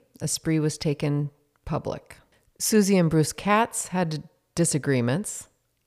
Esprit was taken public. Susie and Bruce Katz had disagreements,